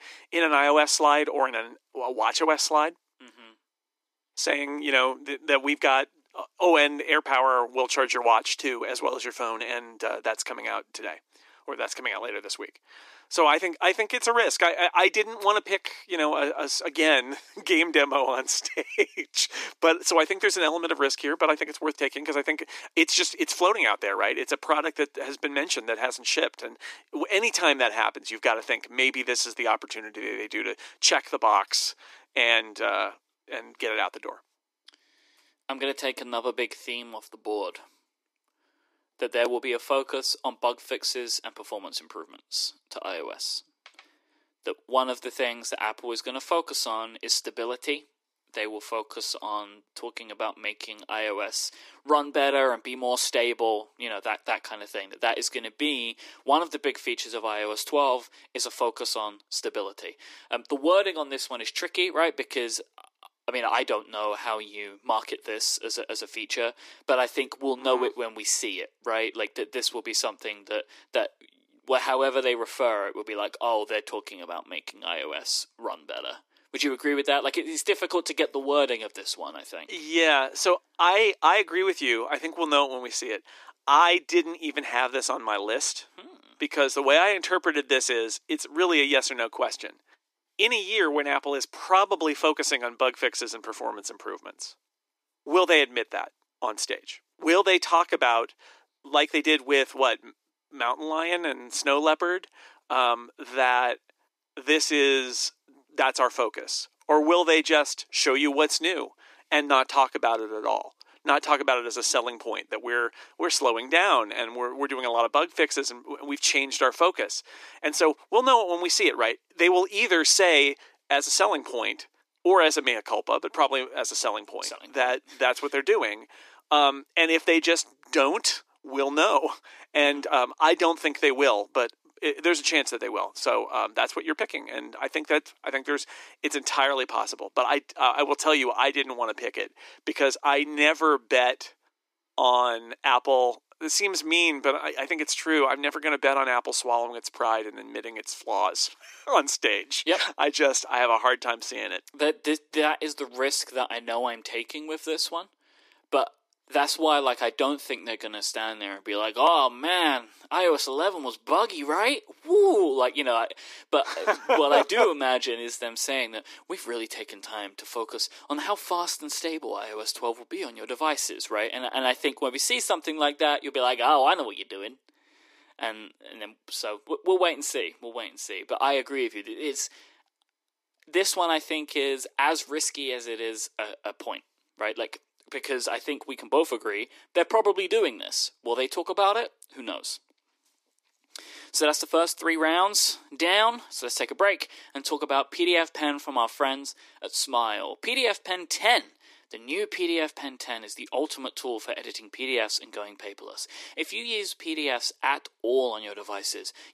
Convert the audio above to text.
in an ios slide or in a watch os slide mm-hmm. saying you know th- that we've got on oh, air power will charge your watch too as well as your phone and uh, that's coming out today or that's coming out later this week so I think I think it's a risk i, I didn't want to pick you know a, a, again game demo on stage but so I think there's an element of risk here, but I think it's worth taking because I think it's just it's floating out there right It's a product that has been mentioned that hasn't shipped and anytime that happens you've got to think maybe this is the opportunity they do to check the box and uh, and get it out the door. I'm gonna take another big theme off the board. That there will be a focus on bug fixes and performance improvements to iOS. That one of the things that Apple is going to focus on is stability. They will focus on talking about making iOS run better and be more stable. You know that that kind of thing. That that is going to be one of the big features of iOS 12. Is a focus on stability. Um, the wording on this one is tricky, right? Because I mean, I don't know how you market this as a, as a feature, but I think we'll know it when we see it, right? Like, that this will be something that, that well, however, they refer it will be like, oh, they're talking about making iOS run better. Would you agree with that? Like, it's difficult to get the wording of this one, I think. Yeah. So I, I agree with you. I think we'll know it when we see it. I didn't even have this on my list hmm. because the way I interpreted this is it's really a yes or no question in a year when apple is probably focusing on bug fixes and performance improvements will they admit that on stage will they talk about like they did with what mountain lion and snow leopard um, that this is that's our focus or will they just show you what's new and not talk about it at all not talk about it as a selling point that we're we're slowing down and we're we're doing a lot of bug fixes and we've changed our focus and so we'll know it when we see it right. They will either say as a selling point or as a mea culpa, but probably as a selling point selling that, that that's what they're doing. Um, and if they just don't will know and um i don't think they will but it, there's a chance that they will so um that's what you're picking and i think that i think there's it's entirely possible but i uh, i will tell you i didn't want to pick it because i never bet on apple this seems mean but i, I think it's true i'm never going to bet on apple swallowing its pride and admitting its flaws on stage yeah i just i have a hard time seeing it that this, that is the risk that i know i'm taking with this one that's why, like, I don't think they're gonna stand there and be like, "Oh man, iOS 11 was buggy, right?" Woo! like, you know. I, but what I do imagine is them saying that we've really taken time to focus on how fast and stable iOS 12 will be on your devices, right? And and I think when we see something like that, you'll be like, "Oh, I know what you're doing." And and then so we'll, we'll wait and see. We'll wait and see. But I agree with you. It's this one. I think is as risky as it is a, a point, right? Like. Because I think we can both agree they're probably doing this. Will they talk about it? Who knows? So that's the first three rounds down. So let's take a break and talk about PDF Pen from our friends at Smile. PDF Pen 10. The new PDF Pen 10 is the ultimate tool for editing PDFs and going paperless. If you use PDFs at all on your devices,